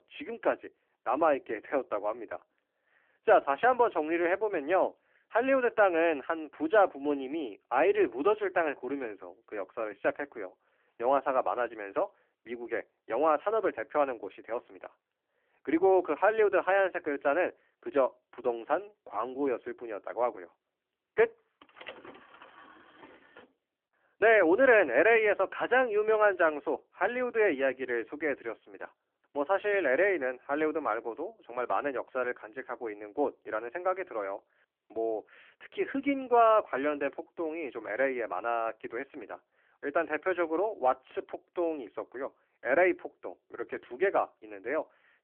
지금까지 남아있게 되었다고 합니다 자 다시 한번 정리를 해보면요 할리우드 땅은 한 부자 부모님이 아이를 묻어줄 땅을 고르면서 그 역사를 시작했고요. 영화사가 많아지면서 미국의 영화 산업을 대표하는 곳이 되었습니다. 그리고 그 할리우드 하얀색 글자는 그저 부동산 광고였을 뿐이었다고 하고요. 끝. 네 오늘은 la에서 가장 유명한 장소 할리우드의 이야기를 소개해 드렸습니다. 뭐 사실 la는 할리우드 말고도 정말 많은 역사를 간직하고 있는 곳이라는 생각이 들어요. 뭐, 특히 흑인과 관련된 폭동이 좀 LA에 많았기도 했습니다. 일단 대표적으로 왓츠 폭동이 있었고요. LA 폭동. 이렇게 두 개가 있는데요.